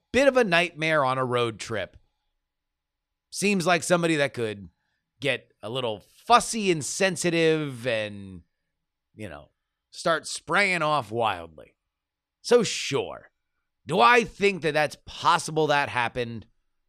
bit of a nightmare on a road trip. Seems like somebody that could get a little fussy and sensitive and, you know, start spraying off wildly. So, sure. Do I think that that's possible that happened?